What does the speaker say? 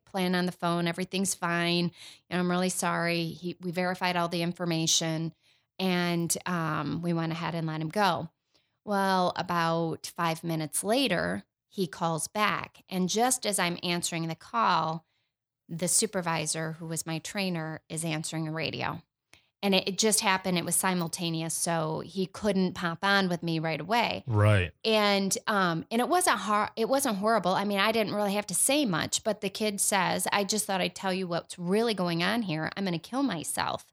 playing on the phone everything's fine and i'm really sorry he, we verified all the information and um, we went ahead and let him go well about five minutes later he calls back and just as i'm answering the call the supervisor who was my trainer is answering the radio and it just happened. It was simultaneous, so he couldn't pop on with me right away. Right. And um. And it wasn't hard. Ho- it wasn't horrible. I mean, I didn't really have to say much. But the kid says, "I just thought I'd tell you what's really going on here. I'm going to kill myself."